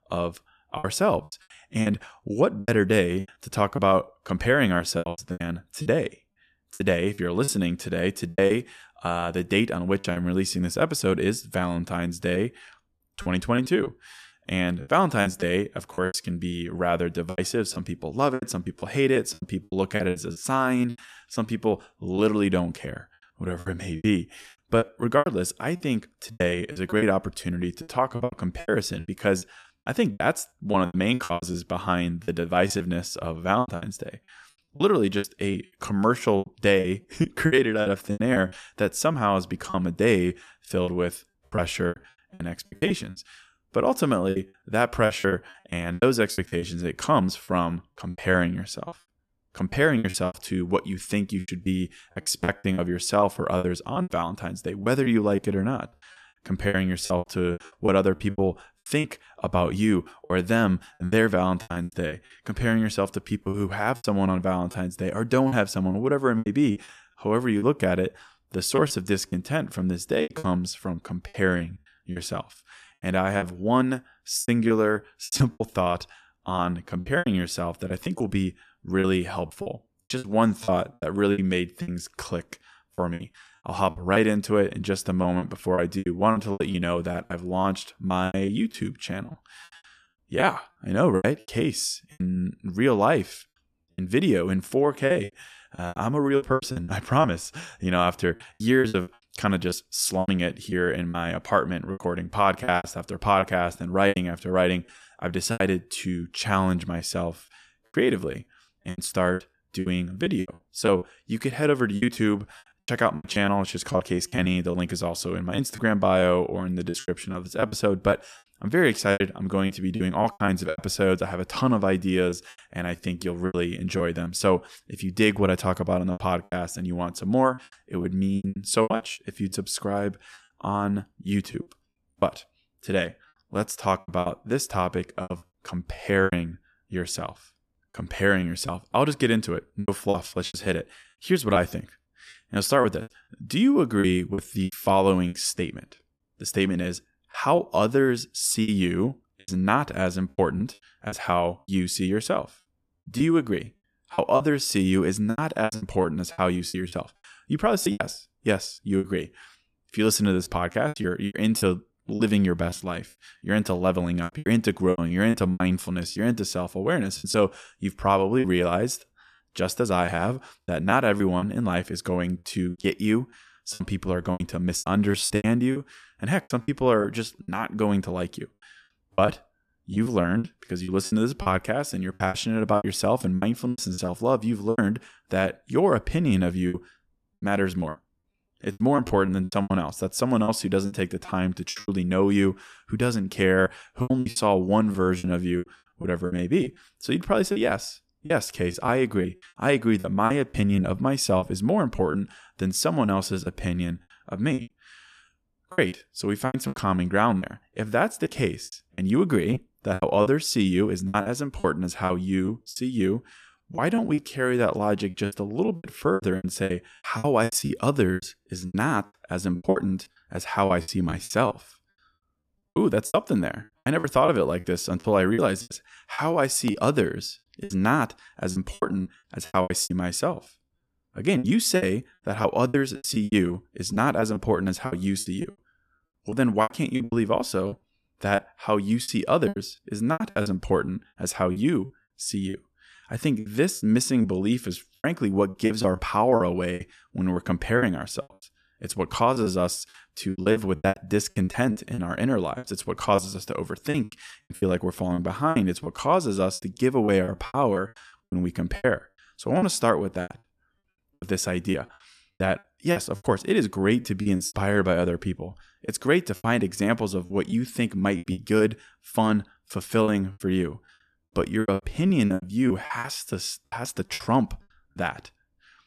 of ourselves. And what better day to talk about comparing ourselves than today? Today, if you're listening today, today, uh, the date on which I'm releasing this episode is Valentine's Day, 2022. And Valentine's Day, of course, can be rather divisive. Some people love it, some people hate it, some people look at it as a sign, some people literally don't care, whatever it may be but regardless i think today is a great opportunity to talk about comparison because i think that's one of the main causes behind the divisiveness of valentine's day literally just a commercial day created out of thin air that somehow has become a day filled with pressure and expectations but ultimately that pressure and those expectations it comes from comparing yourself Comparing yourself to what you think you should be expecting of yourself or others on Valentine's Day, whether you like it or not. Comparing yourself to what other people think about you or them and their Valentine's Day. Comparing yourself to people who have someone on Valentine's Day or don't have someone, whatever it may be, however you look at it, the source of discontent from this day comes from comparing yourself. And I have one singular, simple thought on comparing yourself that I think will be. Really helpful. Just one thought that really made things click for me. I'll hop right into it in just a moment before I do. Wanted to let you know that I've launched my YouTube channel. Yeah, I know, right? Case in real life, in video, in 4K. Uh, I'm a real person. I promise. You know, after years of kind of just slumming it here in my apartment, recording podcast after podcast and writing after writing, I've decided to challenge myself creatively. And start doing video. So you could head over to YouTube, check out my channel. It's just called case Kenny. The link is also in my Instagram bio or in the description of this episode, but I'm very excited. I'm going to be doing all kinds of episodes. I have a ton of ideas and I think you'll really enjoy them. So if you dig what I talk about on the podcast and you want some more, it would mean so much if you'd subscribe on YouTube. But today let's talk about this topic of comparing yourself comparing yourself. I'll just get into it. No fluff, let's just hit it. Here's what I think. And I'll start with this. Do you agree with the following statement? The statement is how others see you is not as important as how you see yourself. Do you agree? How others see you is not as important as how you see yourself. You probably say yes. Yes, you agree. If you listen to this podcast, you're you're into Living your best life. You're into leveling up. You're into growing. You're into mindfulness. You're into self awareness. And so you've probably realized, just as I have, that not everyone in life is going to get you. Some people are going to misunderstand you. And heck, some people are just not going to like you. But you've learned because you listen to this podcast and you're passionate about yourself and mindfulness and self love, you've learned that your opinion of you matters more. It's more important than someone else. That's someone else who doesn't take the time to truly know you, who doesn't care, who only saw one version of you, whatever it may be. So you'd probably say, yes, yes, Case, I agree. I agree that my opinion of myself is more important than someone else's opinion of me. Great. So we find some common ground there. If that's the case and you agree that how others see you is not as important as how you see you, why don't we carry that logic just a little bit further and say, How I see others is not as important as how I see myself? Ooh, that's something there. I never thought of it like this until I realized this. How I see others is not as important as how I see myself. Again, you say that how others see you is not as important as how you see you. Well, then why can't you believe also that how you see others is not as important as how you see you? I think this missing belief is frankly what gives our power away when we're comparing ourselves. It's what causes us to live with that discontent in our inner lives. It's what causes us to overthink and feel like we're falling behind. It's what causes us to give away our power when we compare. So I want to start with that, with this idea that yes, of course, it is great to be inspired by other people. It's great to find examples of what you think might be good, fun, fulfilling for you. But your opinion of you has to, has to trump that.